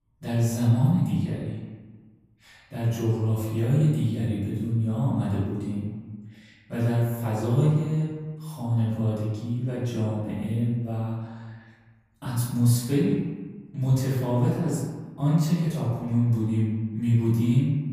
در زمان دیگری در جغرافیای دیگری به دنیا آمده بودیم و در فضای خانوادگی و جامعه و اتمسفری متفاوت از آنچه که تا کنون بودیم می بودیم